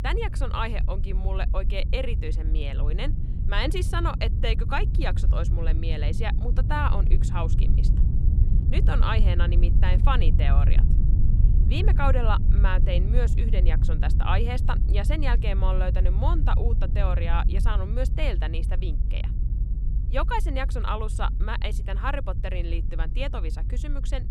Tämän jakson aihe onkin mulle oikein erityisen mieluinen. Mä en siis sano, etteikö kaikki jaksot olisi mulle mieleisiä, mutta tämä on yksi hauskimmista. Nyt on aiheena nimittäin faniteoriat. Viime kaudella mä tein myös yhden jakson tästä aiheesta ja sen jälkeen mä oon löytänyt monta uutta teoriaa ja saanut myös teiltä niistä vinkkejä. Jokaisen jakson alussa mä esitän Harry Potterin liittyvän tietovisa kysymyksen,